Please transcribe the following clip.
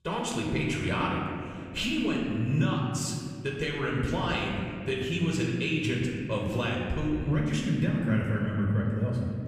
patriotic, he went nuts that they were implying that he was an agent of Vlad Putin. Registered Democrat, if I remember correctly, also